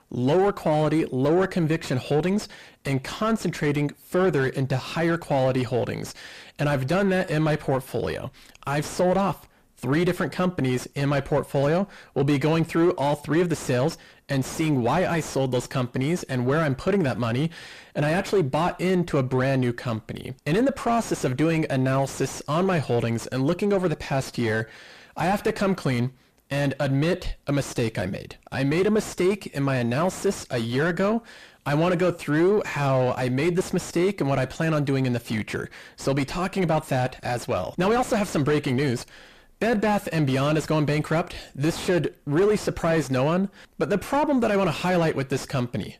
Lower quality, lower conviction holdings, and concentrating further into higher quality holdings. And I've done that in my portfolio. I've sold off three different companies in my portfolio. We'll be going through all three of the sales and seeing why I sold those companies and where I'm putting that money. And I actually bought into a brand new company. And in the process of doing analysis on my holdings and looking over the past year, I have to come clean. And admit a mistake I made. I made a mistake in my analysis a year ago. I want to go through how I made this mistake and what I plan on doing in the future. So I'll be talking about that as well. Now we also have some breaking news. Bed Bath and Beyond is going bankrupt. This should really surprise no one. But the problem that I want to highlight with this company